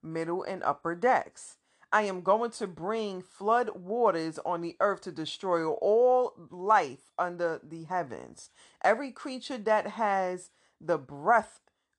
middle, and upper decks. I am going to bring flood waters on the earth to destroy all life under the heavens. Every creature that has the breath